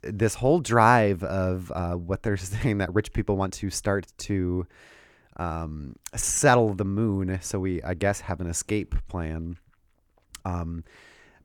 this whole drive of uh, what they're saying that rich people want to start to um, settle the moon so we i guess have an escape plan um,